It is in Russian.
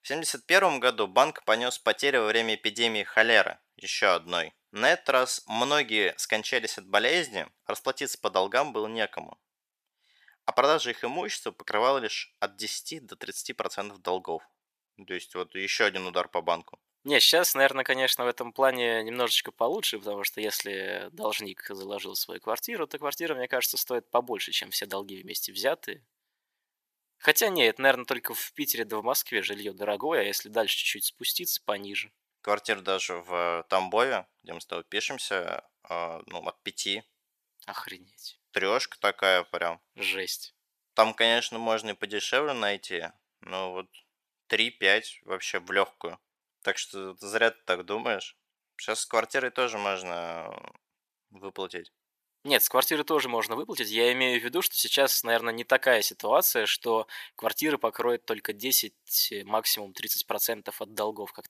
В 71 году банк понес потери во время эпидемии холера, еще одной. На этот раз многие скончались от болезни, расплатиться по долгам было некому. А продажа их имущества покрывала лишь от 10 до 30% долгов. То есть вот еще один удар по банку. Не, сейчас, наверное, конечно, в этом плане немножечко получше, потому что если должник заложил свою квартиру, то квартира, мне кажется, стоит побольше, чем все долги вместе взятые. Хотя нет, наверное, только в Питере да в Москве жилье дорогое, а если дальше чуть-чуть спуститься, пониже. Квартира даже в Тамбове, где мы с тобой пишемся, ну, от пяти. Охренеть. Трешка такая прям. Жесть. Там, конечно, можно и подешевле найти, но вот три-пять вообще в легкую. Так что зря ты так думаешь. Сейчас с квартирой тоже можно выплатить. Нет, с квартиры тоже можно выплатить. Я имею в виду, что сейчас, наверное, не такая ситуация, что квартиры покроют только 10, максимум 30% от долгов, как